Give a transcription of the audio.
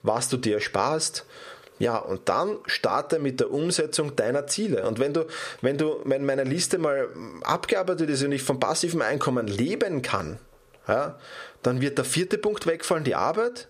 was du dir ersparst. Ja, und dann starte mit der Umsetzung deiner Ziele. Und wenn du, wenn du, wenn meine Liste mal abgearbeitet ist und ich von passivem Einkommen leben kann, ja, dann wird der vierte Punkt wegfallen, die Arbeit.